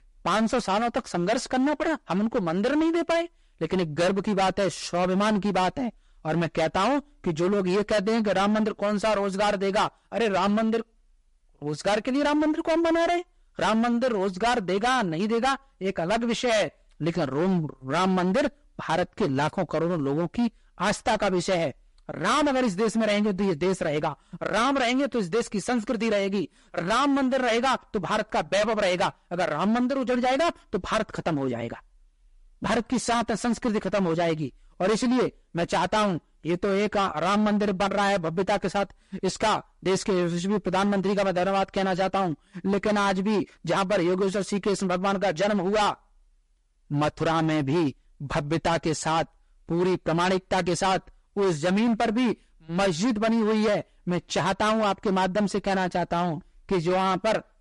पांच सौ सालों तक संघर्ष करना पड़ा हम उनको मंदिर नहीं दे पाए लेकिन एक गर्व की बात है स्वाभिमान की बात है और मैं कहता हूँ कि जो लोग ये कहते हैं कि राम मंदिर कौन सा रोजगार देगा अरे राम मंदिर रोजगार के लिए राम मंदिर को हम बना रहे राम मंदिर रोजगार देगा नहीं देगा एक अलग विषय है लेकिन रोम राम मंदिर भारत के लाखों करोड़ों लोगों की आस्था का विषय है राम अगर इस देश में रहेंगे तो ये देश रहेगा राम रहेंगे तो इस देश की संस्कृति रहेगी राम मंदिर रहेगा तो भारत का वैभव रहेगा अगर राम मंदिर उजड़ जाएगा तो भारत खत्म हो जाएगा भारत की साथ संस्कृति खत्म हो जाएगी और इसलिए मैं चाहता हूं ये तो एक राम मंदिर बन रहा है भव्यता के साथ इसका देश के प्रधानमंत्री का मैं धन्यवाद कहना चाहता हूं लेकिन आज भी जहां पर योगेश्वर श्री कृष्ण भगवान का जन्म हुआ मथुरा में भी भव्यता के साथ पूरी प्रामाणिकता के साथ उस जमीन पर भी मस्जिद बनी हुई है मैं चाहता हूं आपके माध्यम से कहना चाहता हूं कि जो वहां पर